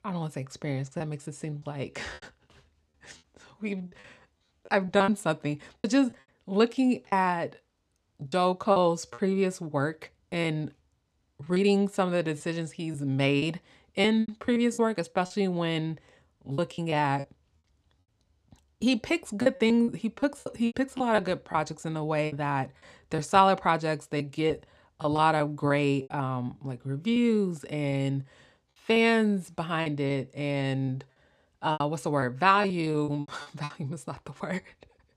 I don't want to say experience, because that makes it seem like we've. I've done something, but just looking at Joe Cole's previous work and reading some of the decisions he's made in previous work especially when looking at he picks good things he picks he picks a lot of good projects in a way that they're solid projects they get a lot of great um, like reviews and fans behind it and uh, what's the word value value is not the word